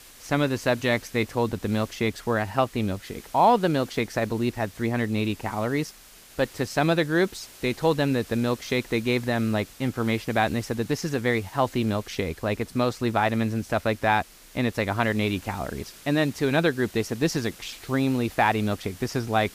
Some of the subjects they told that the milkshakes were a healthy milkshake. All the milkshakes, I believe, had 380 calories. But to some of the groups, they told them that the milkshake, they gave them like information about it, and they said that this is a very healthy milkshake. Like it's mostly vitamins and stuff like that. And it's like 180 calories. And then to another group, they said this is extremely fatty milkshake. This is